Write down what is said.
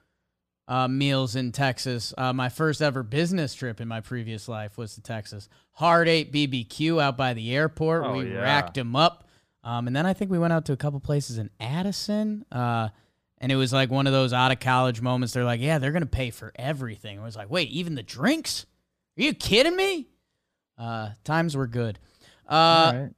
Uh, meals in Texas. Uh, my first ever business trip in my previous life was to Texas. Hard ate BBQ out by the airport. Oh, we yeah. racked him up, um, and then I think we went out to a couple places in Addison. Uh, and it was like one of those out of college moments. They're like, "Yeah, they're gonna pay for everything." I was like, "Wait, even the drinks? Are you kidding me?" Uh, times were good. Uh, right.